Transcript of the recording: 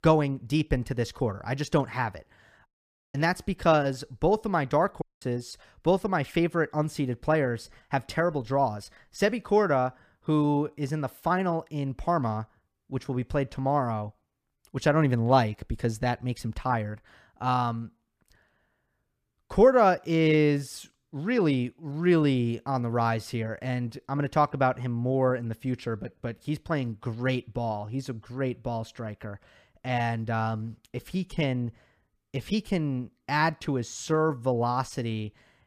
going deep into this quarter. I just don't have it. and that's because both of my dark horses both of my favorite unseeded players have terrible draws sebi korda who is in the final in parma which will be played tomorrow which i don't even like because that makes him tired um, korda is really really on the rise here and i'm going to talk about him more in the future but, but he's playing great ball he's a great ball striker and um, if he can if he can add to his serve velocity